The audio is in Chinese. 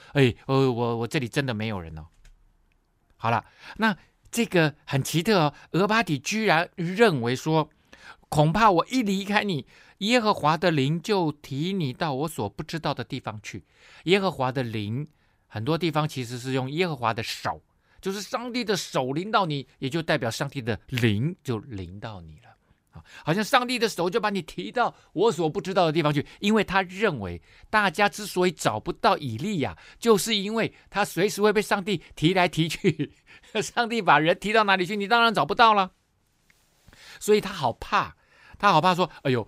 ，哎，呃，我我这里真的没有人哦。好了，那这个很奇特哦，俄巴底居然认为说，恐怕我一离开你，耶和华的灵就提你到我所不知道的地方去。耶和华的灵，很多地方其实是用耶和华的手，就是上帝的手领到你，也就代表上帝的灵就领到你了。好像上帝的手就把你提到我所不知道的地方去，因为他认为大家之所以找不到以利亚，就是因为他随时会被上帝提来提去。上帝把人提到哪里去，你当然找不到了。所以他好怕，他好怕说：“哎呦